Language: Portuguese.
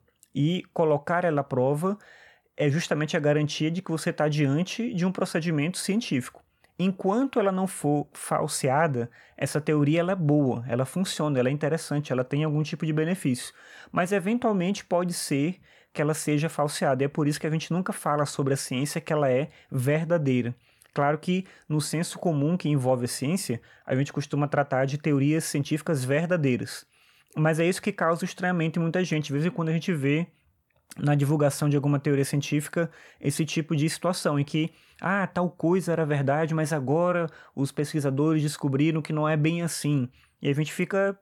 E colocar ela à prova é justamente a garantia de que você está diante de um procedimento científico. Enquanto ela não for falseada, essa teoria ela é boa, ela funciona, ela é interessante, ela tem algum tipo de benefício. Mas, eventualmente, pode ser que ela seja falseada. E é por isso que a gente nunca fala sobre a ciência que ela é verdadeira. Claro que, no senso comum que envolve a ciência, a gente costuma tratar de teorias científicas verdadeiras. Mas é isso que causa o estranhamento em muita gente. De vez em quando a gente vê. Na divulgação de alguma teoria científica, esse tipo de situação, em que, ah, tal coisa era verdade, mas agora os pesquisadores descobriram que não é bem assim. E aí a gente fica